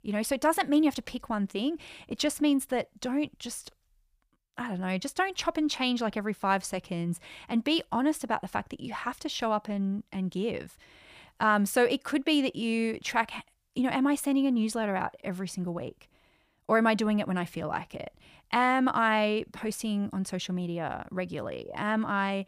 you know? So it doesn't mean you have to pick one thing. It just means that don't just, I don't know, just don't chop and change like every five seconds and be honest about the fact that you have to show up and, and give. Um, so it could be that you track, you know, am I sending a newsletter out every single week? Or am I doing it when I feel like it? Am I posting on social media regularly? Am I